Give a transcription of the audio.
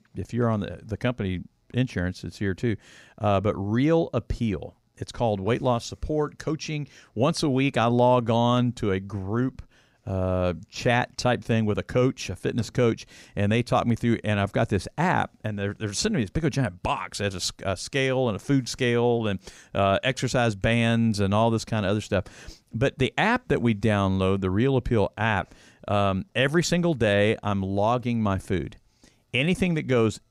if you're on the the company insurance, it's here too. Uh, but real appeal. It's called weight loss support coaching. Once a week, I log on to a group. Uh, chat type thing with a coach a fitness coach and they talk me through and i've got this app and they're, they're sending me this big old giant box as a, a scale and a food scale and uh, exercise bands and all this kind of other stuff but the app that we download the real appeal app um, every single day i'm logging my food anything that goes